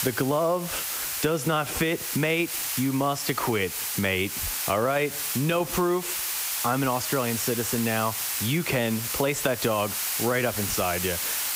the glove does not fit, mate, you must acquit, mate. All right, no proof. I'm an Australian citizen now. You can place that dog right up inside you.